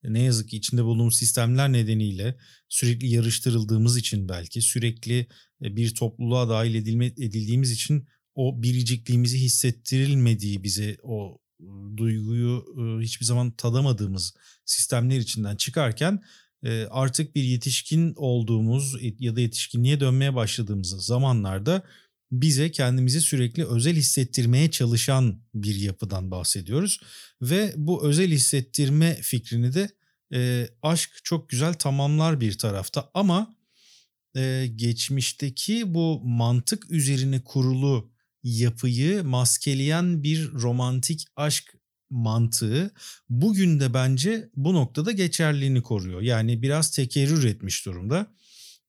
ne yazık ki içinde bulunduğumuz sistemler nedeniyle sürekli yarıştırıldığımız için belki sürekli bir topluluğa dahil edilme, edildiğimiz için o biricikliğimizi hissettirilmediği bizi o duyguyu hiçbir zaman tadamadığımız sistemler içinden çıkarken artık bir yetişkin olduğumuz ya da yetişkinliğe dönmeye başladığımız zamanlarda ...bize kendimizi sürekli özel hissettirmeye çalışan bir yapıdan bahsediyoruz. Ve bu özel hissettirme fikrini de e, aşk çok güzel tamamlar bir tarafta. Ama e, geçmişteki bu mantık üzerine kurulu yapıyı maskeleyen bir romantik aşk mantığı... ...bugün de bence bu noktada geçerliğini koruyor. Yani biraz tekerrür etmiş durumda.